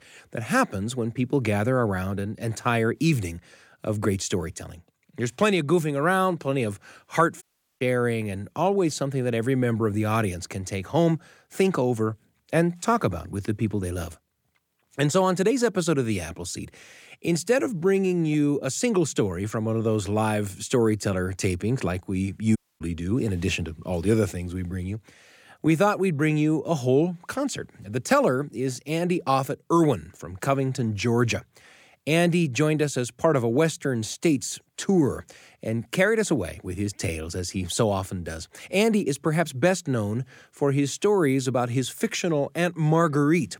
that happens when people gather around an entire evening of great storytelling. There's plenty of goofing around, plenty of heartfelt sharing, and always something that every member of the audience can take home, think over, and talk about with the people they love. And so, on today's episode of The Appleseed, instead of bringing you a single story from one of those live storyteller tapings like we usually do, in addition to all the other things we bring you, we thought we'd bring you a whole concert. The teller is Andy Offutt Irwin from Covington, Georgia. Andy joined us as part of a Western States tour and carried us away with his tales, as he so often does. Andy is perhaps best known for his stories about his fictional Aunt Marguerite